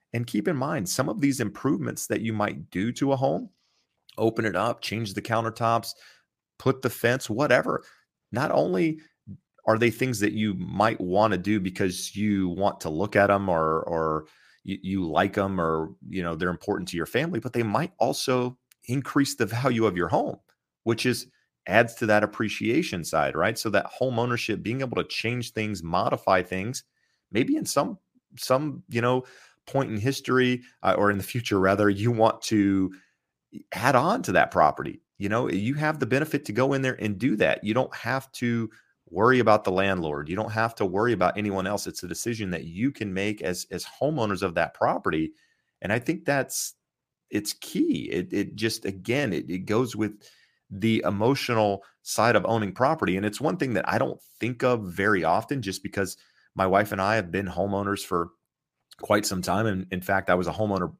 and keep in mind some of these improvements that you might do to a home open it up change the countertops put the fence whatever not only are they things that you might want to do because you want to look at them or or you, you like them or you know they're important to your family but they might also increase the value of your home which is adds to that appreciation side, right? So that home ownership, being able to change things, modify things, maybe in some some you know, point in history uh, or in the future rather, you want to add on to that property. You know, you have the benefit to go in there and do that. You don't have to worry about the landlord. You don't have to worry about anyone else. It's a decision that you can make as as homeowners of that property. And I think that's it's key. It it just again it, it goes with the emotional side of owning property and it's one thing that i don't think of very often just because my wife and i have been homeowners for quite some time and in fact i was a homeowner